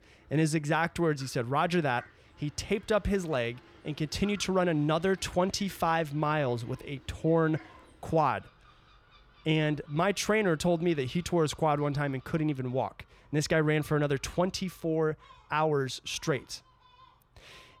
In his exact words, he said, "Roger that." He taped up his leg and continued to run another 25 miles with a torn quad. And my trainer told me that he tore his quad one time and couldn't even walk. And this guy ran for another 24. Hours straight.